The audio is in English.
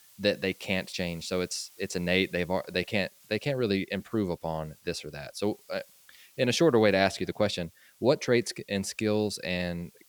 that they can't change so it's it's innate they've they can't they can't really improve upon this or that so uh, in a shorter way to ask you the question what traits and skills and